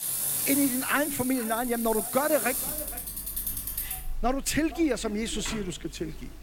Ind i din egen familie, din egen hjem. Når du gør det rigtigt, når du tilgiver, som Jesus siger, du skal tilgive,